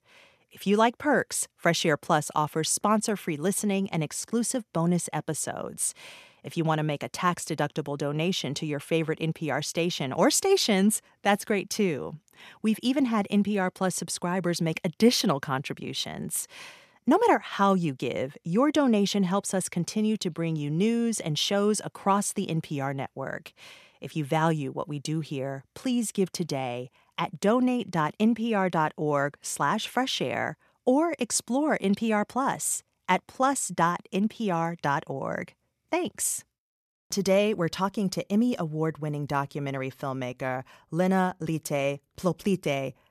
If you like perks, Fresh Air Plus offers sponsor free listening and exclusive bonus episodes. If you want to make a tax deductible donation to your favorite NPR station or stations, that's great too. We've even had NPR Plus subscribers make additional contributions. No matter how you give, your donation helps us continue to bring you news and shows across the NPR network. If you value what we do here, please give today at donate.npr.org slash fresh air, or explore NPR Plus at plus.npr.org. Thanks. Today, we're talking to Emmy Award-winning documentary filmmaker Lena Lite ploplite